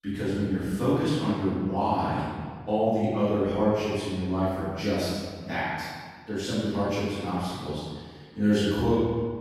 Because when you are focused on your why, all the other hardships in your life are just that—they're simply hardships and obstacles. You know, there is a quote